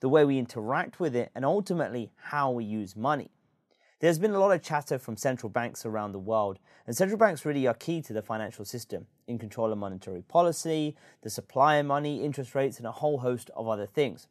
way we interact with it, and ultimately how we use money. There's been a lot of chatter from central banks around the world, and central banks really are key to the financial system. In control of monetary policy, the supply of money, interest rates, and a whole host of other things.